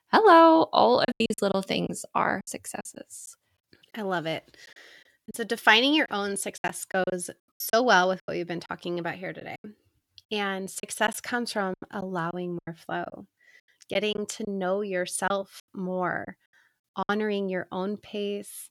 hello all of these little things are successes. I love it. And so defining your own success goes so well with what we've been talking about here today. And success comes from allowing more flow, getting to know yourself more, honoring your own pace